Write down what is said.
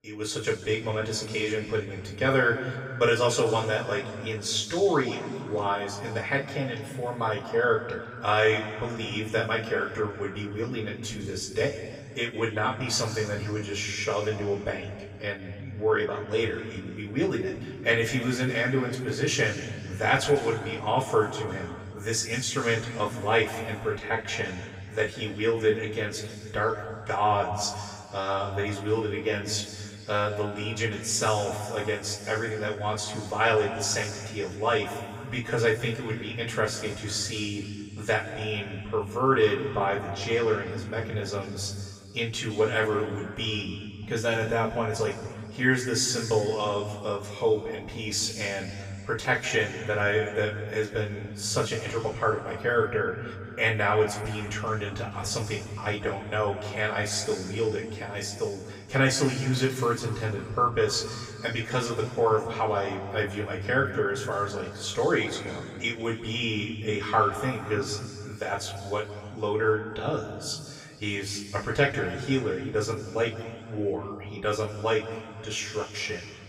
it was such a big momentous occasion putting it together but it's also one that like in story wise in the headcanon for my character i believe that my character would be wielding it to this day it would not be something that he would just shove into a bank and worry about later. He would be wielding it. And if he was in Anduin's position, that's what would be offered to him this instrument of life and protection that he wielded against dark gods, uh, that he's wielded against uh, the Legion itself, against everything that wants to violate the sanctity of life. Because I think it would be interesting to see that being perverted by the jailer and his mechanisms into whatever it would be. Because then at that point it's like, here's the symbol of of hope and peace and protection that I that has been such an integral part of my character. And now it's being turned into something I don't know. Can I still wield it? Can I still can I still use it for its intended purpose? And because of the core of how I, I view my character as far as like stories go, it would be a hard thing because that's what loader does he's a protector a healer he doesn't like war he doesn't like destruction